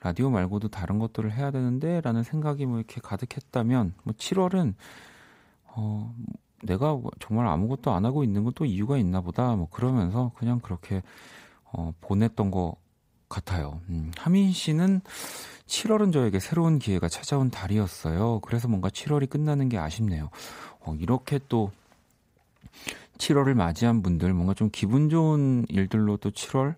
라디오 말고도 다른 것들을 해야 되는데라는 생각이 뭐 이렇게 가득했다면 뭐 7월은 어 내가 정말 아무것도 안 하고 있는 것도 이유가 있나 보다 뭐 그러면서 그냥 그렇게 어, 보냈던 거. 같아요. 음, 하민 씨는 7월은 저에게 새로운 기회가 찾아온 달이었어요. 그래서 뭔가 7월이 끝나는 게 아쉽네요. 어, 이렇게 또 7월을 맞이한 분들, 뭔가 좀 기분 좋은 일들로 또 7월